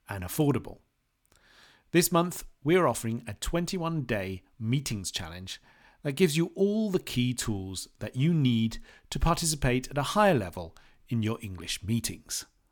and affordable. This month, we are offering a 21 day meetings challenge that gives you all the key tools that you need to participate at a higher level in your English meetings,